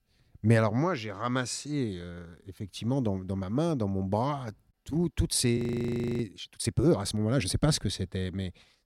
Mais alors moi j'ai ramassé euh, effectivement dans, dans ma main, dans mon bras, tout, toutes ces toutes ces peurs à ce moment-là. Je ne sais pas ce que c'était, mais